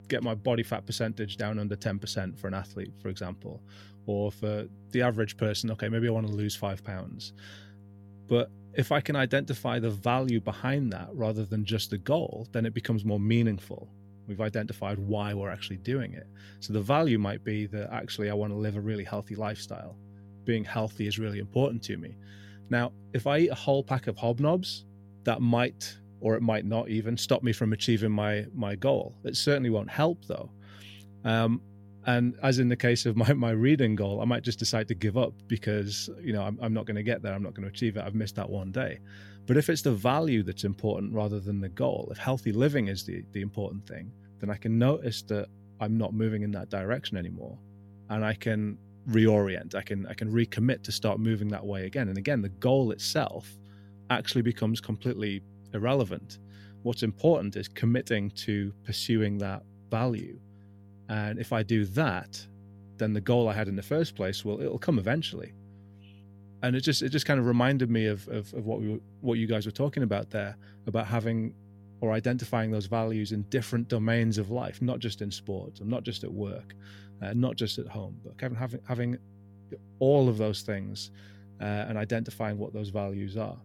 get my body fat percentage down under 10% for an athlete, for example, or for the average person, okay, maybe I want to lose five pounds. But if I can identify the value behind that rather than just a the goal, then it becomes more meaningful. We've identified why we're actually doing it. So the value might be that actually I want to live a really healthy lifestyle. Being healthy is really important to me. Now, if I eat a whole pack of hobnobs, that might, or it might not even stop me from achieving my my goal. It certainly won't help, though. Um, and as in the case of my, my reading goal, I might just decide to give up because you know I'm, I'm not going to get there. I'm not going to achieve it. I've missed that one day. But if it's the value that's important rather than the goal, if healthy living is the the important thing, then I can notice that I'm not moving in that direction anymore, and I can reorient i can i can recommit to start moving that way again and again the goal itself actually becomes completely irrelevant what's important is committing to pursuing that value and if i do that then the goal i had in the first place will it'll come eventually and it just it just kind of reminded me of of, of what we were, what you guys were talking about there about having or identifying those values in different domains of life, not just in sports and not just at work, uh, not just at home, but having, having all of those things uh, and identifying what those values are.